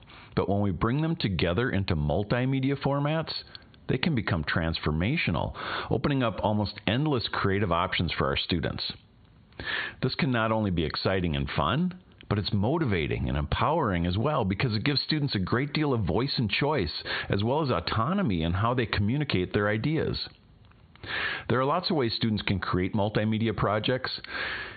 but when we bring them together into multimedia formats, they can become transformational, opening up almost endless creative options for our students. This can not only be exciting and fun, but it's motivating and empowering as well because it gives students a great deal of voice and choice, as well as autonomy in how they communicate their ideas. There are lots of ways students can create multimedia projects.